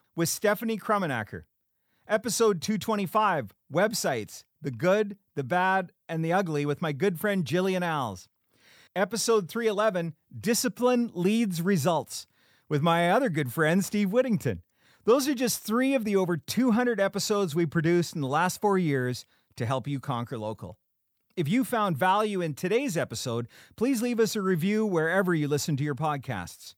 with Stephanie Krummenacker. Episode 225 Websites The Good, the Bad, and the Ugly with my good friend Jillian Alves. Episode 311 Discipline Leads Results, with my other good friend Steve Whittington. Those are just three of the over 200 episodes we produced in the last four years to help you conquer local. If you found value in today's episode, please leave us a review wherever you listen to your podcasts.